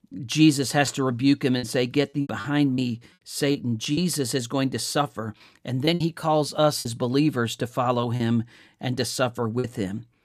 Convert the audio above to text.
Jesus has to rebuke him and say get thee behind me satan Jesus is going to suffer and then he calls us as believers to follow him and to suffer with him